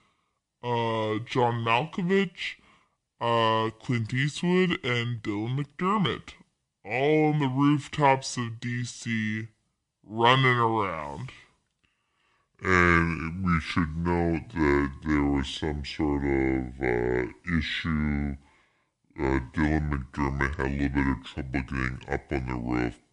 uh John Malkovich, uh, Clint Eastwood and Dylan McDermott all on the rooftops of DC running around. And we should note that there was some sort of uh issue uh, Dylan McDermott had a little bit of trouble getting up on the roof